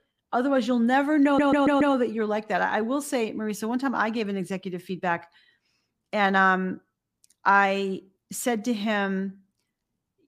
Otherwise, you'll never know that you're like that. I will say, Marisa, one time I gave an executive feedback and um, I said to him,